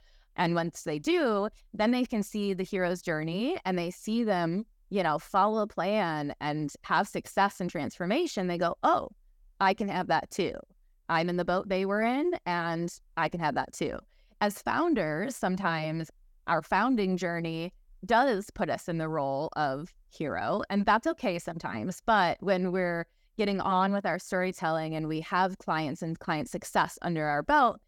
and once they do then they can see the hero's journey and they see them you know follow a plan and have success and transformation they go oh i can have that too I'm in the boat they were in, and I can have that too. As founders, sometimes our founding journey does put us in the role of hero, and that's okay sometimes. But when we're getting on with our storytelling and we have clients and client success under our belt,